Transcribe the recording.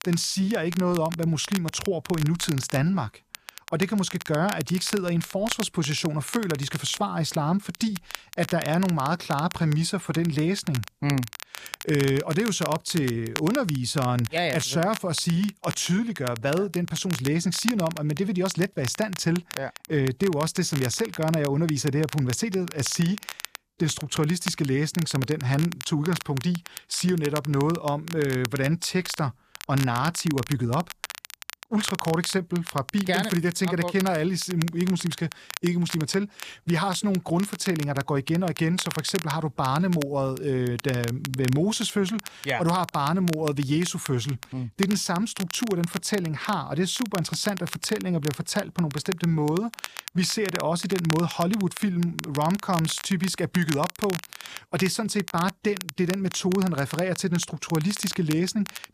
den siger ikke noget om, hvad muslimer tror på i nutidens Danmark. Og det kan måske gøre, at de ikke sidder i en forsvarsposition og føler, at de skal forsvare islam, fordi at der er nogle meget klare præmisser for den læsning. Mm. Øh, og det er jo så op til underviseren ja, ja. at sørge for at sige og tydeliggøre, hvad den persons læsning siger om. Men det vil de også let være i stand til. Ja. Øh, det er jo også det, som jeg selv gør, når jeg underviser det her på universitetet at sige. Den strukturalistiske læsning, som er den, han tog udgangspunkt i, siger jo netop noget om, hvordan tekster og narrativer er bygget op, ultrakort eksempel fra Bibelen, Gerne. fordi jeg tænker, der kender alle ikke-muslimske, ikke-muslimer til. Vi har sådan nogle grundfortællinger, der går igen og igen. Så for eksempel har du barnemordet øh, ved Moses fødsel, ja. og du har barnemordet ved Jesu fødsel. Mm. Det er den samme struktur, den fortælling har, og det er super interessant, at fortællinger bliver fortalt på nogle bestemte måder. Vi ser det også i den måde, hollywood film romcoms typisk er bygget op på. Og det er sådan set bare den, det er den metode, han refererer til, den strukturalistiske læsning.